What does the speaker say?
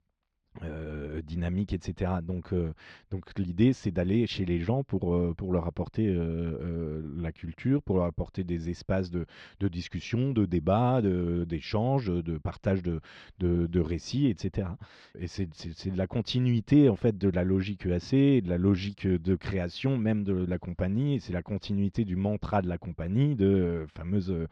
euh, dynamique etc donc euh, donc l'idée c'est d'aller chez les gens pour euh, pour leur apporter euh, euh, la culture pour leur apporter des espaces de de discussion de débat de d'échanges de partage de, de, de récits etc et c'est, c'est, c'est de la continuité en fait de la logique EAC, de la logique de création même de, de la compagnie et c'est la continuité du mantra de la compagnie de euh, fameuse